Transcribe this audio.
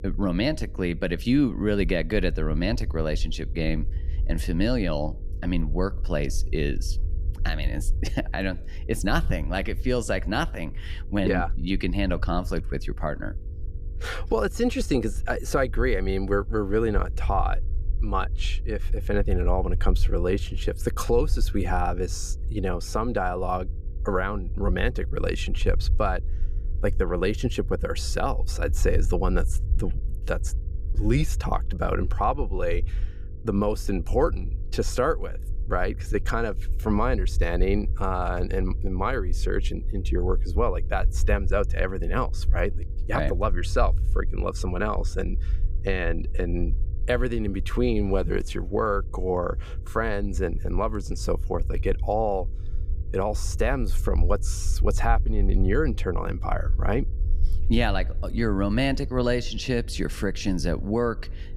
romantically but if you really get good at the romantic relationship game and familial i mean workplace is i mean it's i don't it's nothing like it feels like nothing when yeah. you can handle conflict with your partner well it's interesting cuz I, so i agree i mean we're we're really not taught much if if anything at all when it comes to relationships the closest we have is you know some dialogue around romantic relationships but like the relationship with ourselves i'd say is the one that's the that's least talked about and probably the most important to start with right because it kind of from my understanding uh, and, and in my research and into your work as well like that stems out to everything else right like you have right. to love yourself before you can love someone else and and and everything in between whether it's your work or friends and, and lovers and so forth like it all it all stems from what's what's happening in your internal empire right yeah like your romantic relationships your frictions at work